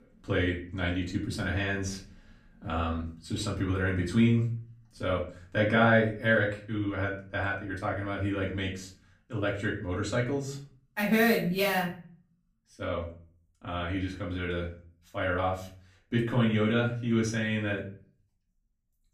play ninety two percent of hands. Um, so some people that are in between so that guy eric who had the hat that you're talking about he like makes electric motorcycles i heard yeah so uh, he just comes there to fire off bitcoin yoda he was saying that